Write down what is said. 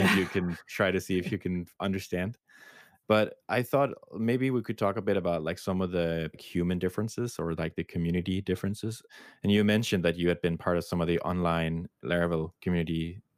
that you can try to see if you can understand. But I thought maybe we could talk a bit about like some of the human differences or like the community differences. And you mentioned that you had been part of some of the online Laravel community